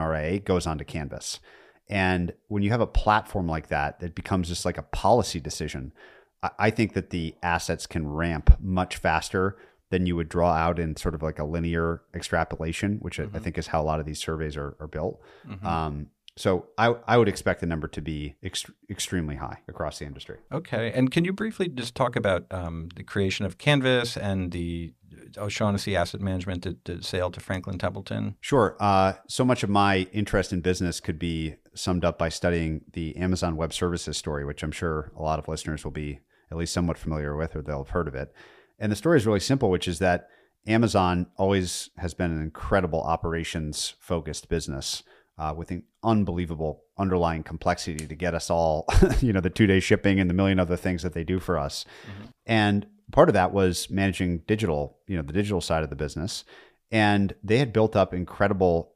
RIA goes onto Canvas. And when you have a platform like that that becomes just like a policy decision, I, I think that the assets can ramp much faster then you would draw out in sort of like a linear extrapolation, which mm-hmm. I think is how a lot of these surveys are, are built. Mm-hmm. Um, so I, I would expect the number to be ext- extremely high across the industry. Okay. And can you briefly just talk about um, the creation of Canvas and the O'Shaughnessy asset management that sailed to Franklin Templeton? Sure. Uh, so much of my interest in business could be summed up by studying the Amazon Web Services story, which I'm sure a lot of listeners will be at least somewhat familiar with or they'll have heard of it and the story is really simple which is that amazon always has been an incredible operations focused business uh, with an unbelievable underlying complexity to get us all you know the two day shipping and the million other things that they do for us mm-hmm. and part of that was managing digital you know the digital side of the business and they had built up incredible